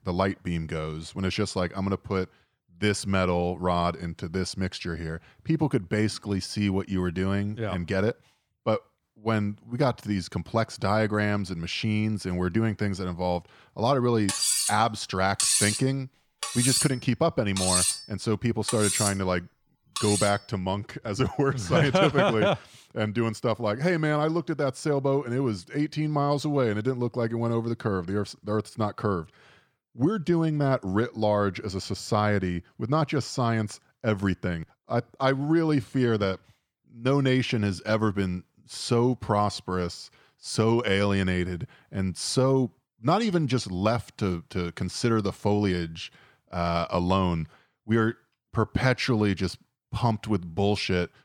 the light beam goes when it's just like i'm going to put this metal rod into this mixture here people could basically see what you were doing yeah. and get it when we got to these complex diagrams and machines, and we're doing things that involved a lot of really abstract thinking, we just couldn't keep up anymore. And so people started trying to like go back to monk, as it were, scientifically, and doing stuff like, hey, man, I looked at that sailboat and it was 18 miles away and it didn't look like it went over the curve. The earth's, the earth's not curved. We're doing that writ large as a society with not just science, everything. I, I really fear that no nation has ever been. So prosperous, so alienated, and so not even just left to to consider the foliage uh, alone, we are perpetually just pumped with bullshit